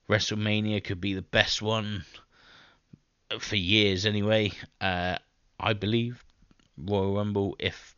wrestlemania could be the best one for years. anyway, uh, i believe royal rumble, if